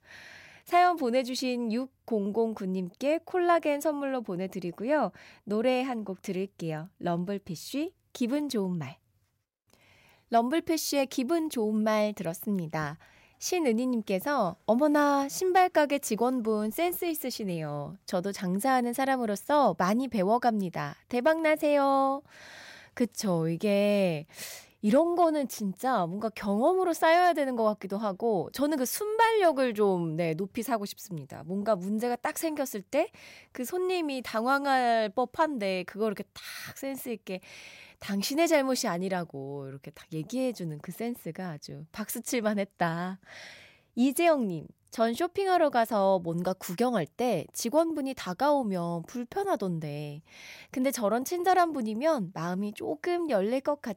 사연 보내주신 6009님께 콜라겐 선물로 보내드리고요. 노래 한곡 들을게요. 럼블피쉬, 기분 좋은 말. 럼블피쉬의 기분 좋은 말 들었습니다. 신은희님께서, 어머나, 신발가게 직원분 센스 있으시네요. 저도 장사하는 사람으로서 많이 배워갑니다. 대박나세요. 그쵸, 이게. 이런 거는 진짜 뭔가 경험으로 쌓여야 되는 것 같기도 하고 저는 그 순발력을 좀 네, 높이 사고 싶습니다. 뭔가 문제가 딱 생겼을 때그 손님이 당황할 법한데 그거 이렇게 딱 센스 있게 당신의 잘못이 아니라고 이렇게 딱 얘기해 주는 그 센스가 아주 박수 칠만 했다. 이재영 님. 전 쇼핑하러 가서 뭔가 구경할 때 직원분이 다가오면 불편하던데. 근데 저런 친절한 분이면 마음이 조금 열릴 것